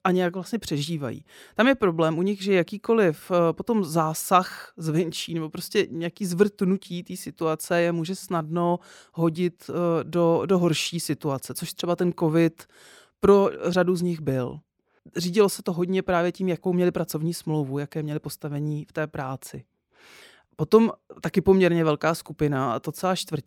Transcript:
a nějak vlastně přežívají. Tam je problém u nich, že jakýkoliv potom zásah zvenčí nebo prostě nějaké zvrtnutí té situace je může snadno hodit do, do horší situace, což třeba ten COVID pro řadu z nich byl. Řídilo se to hodně právě tím, jakou měli pracovní smlouvu, jaké měli postavení v té práci. Potom taky poměrně velká skupina a to celá